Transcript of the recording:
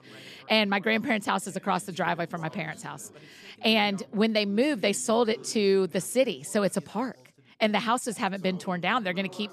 and my grandparents house is across the driveway from my parents house and when they moved they sold it to the city so it's a park And the houses haven't been torn down. They're gonna keep,